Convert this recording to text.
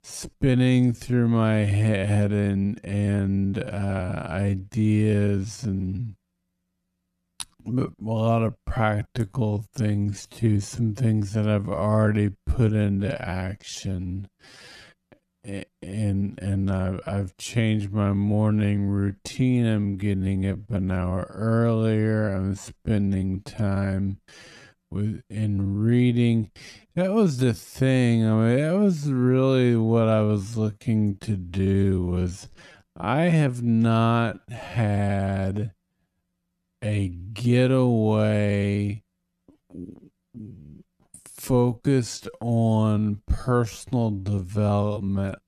spinning through my head and, and uh, ideas and a lot of practical things too some things that I've already put into action and, and I've changed my morning routine. I'm getting up an hour earlier. I'm spending time in reading. That was the thing. I mean that was really what I was looking to do was I have not had a getaway, focused on personal development